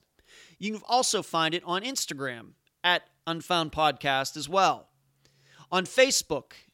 You can also find it on Instagram at unfound podcast as well on facebook